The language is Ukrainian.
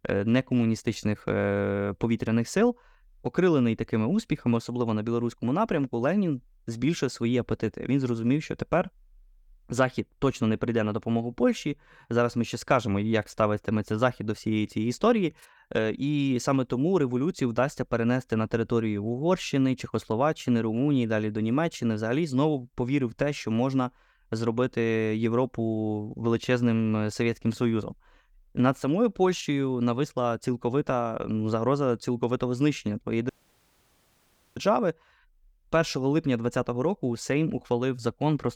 некомуністичних повітряних сил. Окрилений такими успіхами, особливо на білоруському напрямку, Ленін збільшив свої апетити. Він зрозумів, що тепер. Захід точно не прийде на допомогу Польщі. Зараз ми ще скажемо, як ставитиметься захід до всієї цієї історії, і саме тому революцію вдасться перенести на територію Угорщини, Чехословаччини, Румунії, далі до Німеччини взагалі знову повірив те, що можна зробити Європу величезним Совєтським союзом. Над самою Польщею нависла цілковита ну, загроза цілковитого знищення твоєї держави. 1 липня 2020 року Сейм ухвалив закон про